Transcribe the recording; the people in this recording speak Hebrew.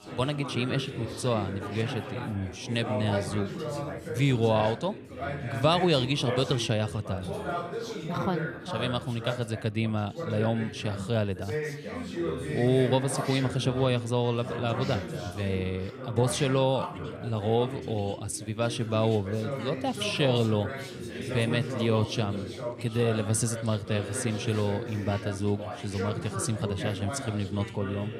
בוא נגיד שאם אשת מקצוע נפגשת עם שני בני הזוג והיא רואה אותו, כבר הוא ירגיש הרבה יותר שייך לתהליך. נכון. עכשיו, אם אנחנו ניקח את זה קדימה ליום שאחרי הלידה, הוא רוב הסיכויים אחרי שבוע יחזור לעבודה. והבוס שלו, לרוב, או הסביבה שבה הוא עובד, לא תאפשר לו... באמת להיות שם כדי לבסס את מערכת היחסים שלו עם בת הזוג, שזו מערכת יחסים חדשה שהם צריכים לבנות כל יום,